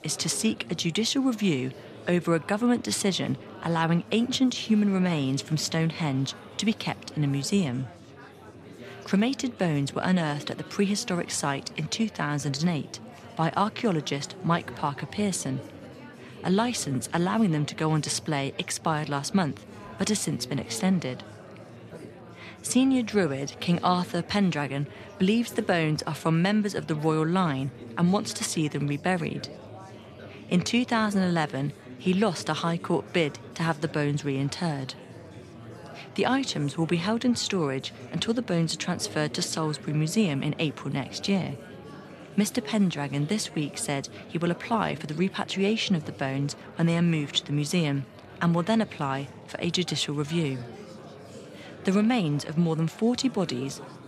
is to seek a judicial review over a government decision allowing ancient human remains from Stonehenge to be kept in a museum. Cremated bones were unearthed at the prehistoric site in 2008 by archaeologist Mike Parker Pearson. A licence allowing them to go on display expired last month but has since been extended. Senior druid King Arthur Pendragon believes the bones are from members of the royal line and wants to see them reburied. In 2011, he lost a High Court bid to have the bones reinterred. The items will be held in storage until the bones are transferred to Salisbury Museum in April next year. Mr. Pendragon this week said he will apply for the repatriation of the bones when they are moved to the museum and will then apply for a judicial review the remains of more than 40 bodies